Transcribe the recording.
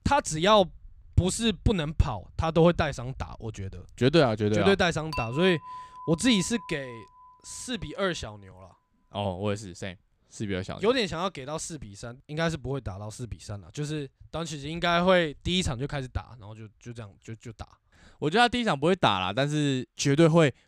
他只要不是不能跑，他都会带伤打。我觉得绝对啊，绝对、啊，绝对带伤打。所以。我自己是给四比二小牛了。哦，我也是，same。四比二小牛，有点想要给到四比三，应该是不会打到四比三了。就是 Doncic 应该会第一场就开始打，然后就就这样就就打。我觉得他第一场不会打了，但是绝对会